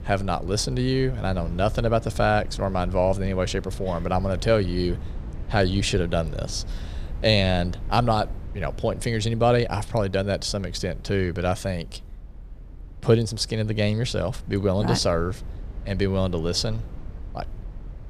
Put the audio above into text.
have not listened to you and I know nothing about the facts, nor am I involved in any way, shape, or form. But I'm going to tell you how you should have done this. And I'm not, you know, pointing fingers at anybody. I've probably done that to some extent too. But I think putting some skin in the game yourself, be willing right. to serve, and be willing to listen, like